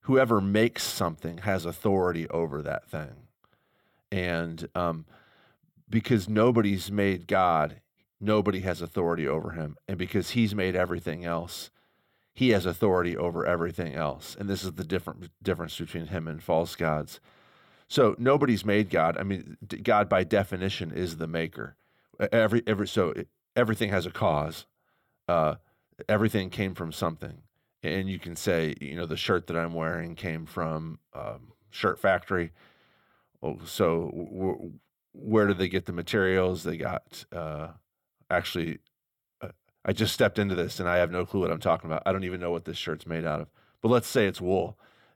whoever makes something has authority over that thing and um, because nobody's made god nobody has authority over him and because he's made everything else he has authority over everything else and this is the different difference between him and false gods so nobody's made god i mean d- god by definition is the maker every every so it, everything has a cause uh, everything came from something and you can say you know the shirt that i'm wearing came from a um, shirt factory oh, so w- where do they get the materials they got uh, actually I just stepped into this, and I have no clue what I am talking about. I don't even know what this shirt's made out of. But let's say it's wool.